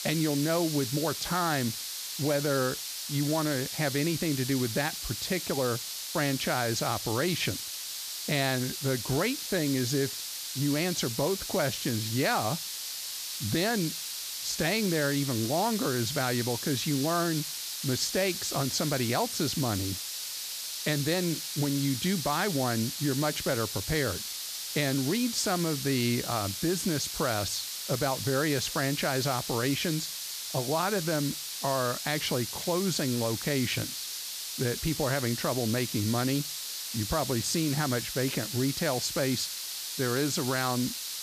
And you'll know with more time whether you want to have anything to do with that particular franchise operation. And the great thing is, if you answer both questions, yeah, then staying there even longer is valuable because you learn mistakes on somebody else's money. And then, when you do buy one, you're much better prepared. And read some of the uh, business press about various franchise operations. A lot of them are actually closing locations that people are having trouble making money. You've probably seen how much vacant retail space there is around